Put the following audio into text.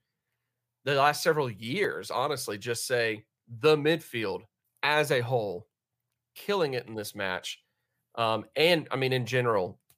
the last several years, honestly, just say the midfield as a whole, killing it in this match. Um, and I mean in general,